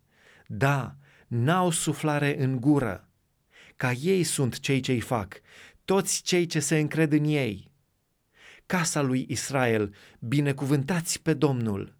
Da, n-au suflare în gură. Ca ei sunt cei ce-i fac, toți cei ce se încred în ei. Casa lui Israel, binecuvântați pe Domnul!